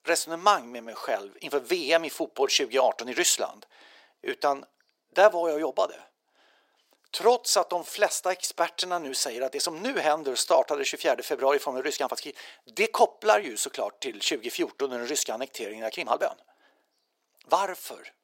resonemang med mig själv inför VM i fotboll 2018 i Ryssland. Utan där var jag och jobbade. Trots att de flesta experterna nu säger att det som nu händer startade 24 februari från en rysk anfallskrig Det kopplar ju såklart till 2014 och den ryska annekteringen av Krimhalvön. Varför